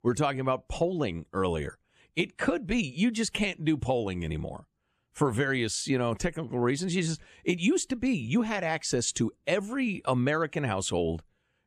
we were talking about polling earlier. it could be you just can't do polling anymore for various you know technical reasons says, it used to be you had access to every american household